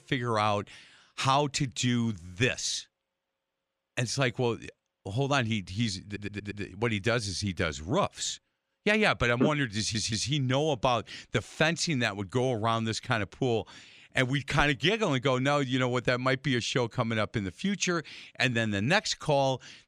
figure out how to do this. And It's like, well, hold on. He he's what he does is he does roofs. Yeah, yeah. But I'm wondering, does he know about the fencing that would go around this kind of pool? And we'd kind of giggle and go, no, you know what? That might be a show coming up in the future. And then the next call,